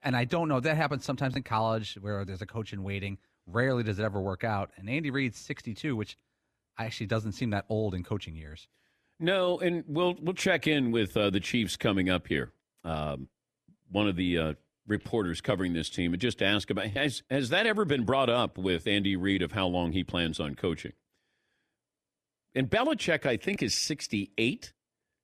and i don't know that happens sometimes in college where there's a coach in waiting rarely does it ever work out and andy reid's 62 which actually doesn't seem that old in coaching years no and we'll we'll check in with uh, the chiefs coming up here um, one of the uh... Reporters covering this team and just ask about has, has that ever been brought up with Andy Reid of how long he plans on coaching? And Belichick, I think, is 68.